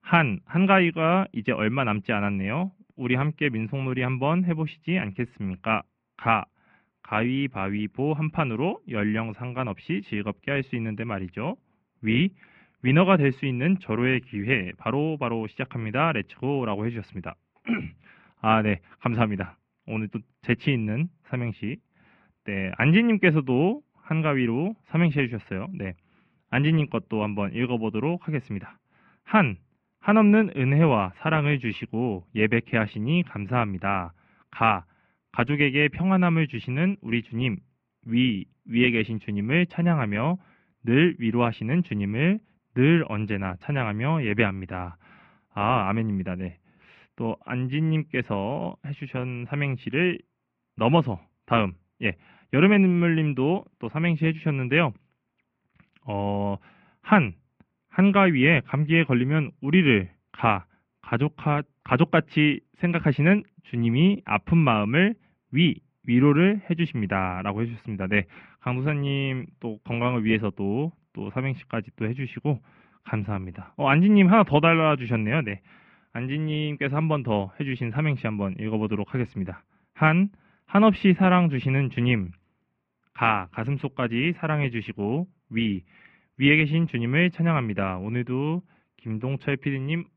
한한 가위가 이제 얼마 남지 않았네요. 우리 함께 민속놀이 한번 해 보시지 않겠습니까? 가. 가위 바위 보한 판으로 연령 상관없이 즐겁게 할수 있는데 말이죠. 위. 위너가 될수 있는 절호의 기회. 바로 바로 시작합니다. 레츠 고라고 해 주셨습니다. 아, 네. 감사합니다. 오늘 또 재치 있는 사행시네 안지님께서도 한 가위로 사행시해 주셨어요. 네 안지님 것도 한번 읽어보도록 하겠습니다. 한 한없는 은혜와 사랑을 주시고 예배케 하시니 감사합니다. 가 가족에게 평안함을 주시는 우리 주님 위 위에 계신 주님을 찬양하며 늘 위로하시는 주님을 늘 언제나 찬양하며 예배합니다. 아 아멘입니다. 네. 또 안지님께서 해주셨 삼행시를 넘어서 다음 예, 여름의 눈물님도 또 삼행시 해주셨는데요 어, 한 한가위에 감기에 걸리면 우리를 가 가족하, 가족같이 생각하시는 주님이 아픈 마음을 위 위로를 해주십니다라고 해주셨습니다. 네 강도사님 또 건강을 네. 위해서도 또 삼행시까지 또 해주시고 감사합니다. 어, 안지님 하나 더 달라 주셨네요. 네. 안지님께서 한번더 해주신 삼행시 한번 읽어보도록 하겠습니다. 한, 한 없이 사랑 주시는 주님. 가, 가슴속까지 사랑해 주시고. 위, 위에 계신 주님을 찬양합니다. 오늘도 김동철 피디님